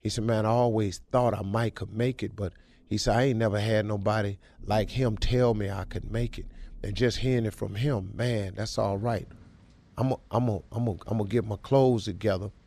he said man i always thought i might could make it but he said i ain't never had nobody like him tell me i could make it and just hearing it from him man that's all right I'm, gonna I'm I'm I'm get my clothes together,